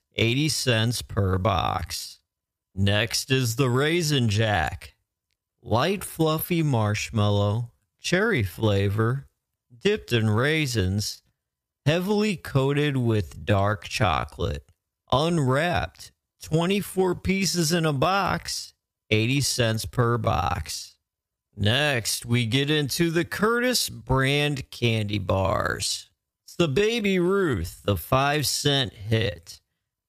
80 cents per box. Next is the raisin jack. Light fluffy marshmallow, cherry flavor, dipped in raisins, heavily coated with dark chocolate. Unwrapped, 24 pieces in a box, 80 cents per box. Next, we get into the Curtis brand candy bars. It's the Baby Ruth, the 5 cent hit.